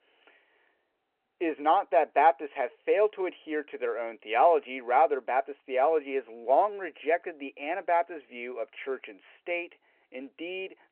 is not that Baptists have failed to adhere to their own theology; rather, Baptist theology has long rejected the Anabaptist view of church and state. Indeed,